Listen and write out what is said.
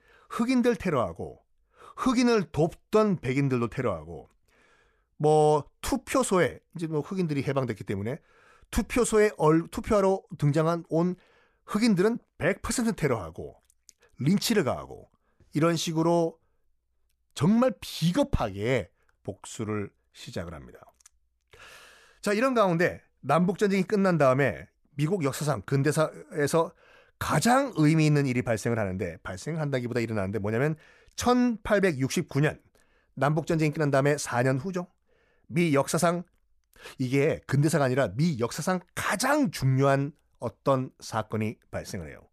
흑인들 테러하고, 흑인을 돕던 백인들도 테러하고, 뭐, 투표소에, 이제 뭐, 흑인들이 해방됐기 때문에, 투표소에, 투표하러 등장한 온 흑인들은 100% 테러하고, 린치를 가하고, 이런 식으로 정말 비겁하게 복수를 시작을 합니다. 자, 이런 가운데, 남북전쟁이 끝난 다음에, 미국 역사상, 근대사에서 가장 의미 있는 일이 발생을 하는데, 발생한다기보다 일어나는데, 뭐냐면, 1869년, 남북전쟁이 끝난 다음에 4년 후죠? 미 역사상, 이게 근대사가 아니라 미 역사상 가장 중요한 어떤 사건이 발생을 해요.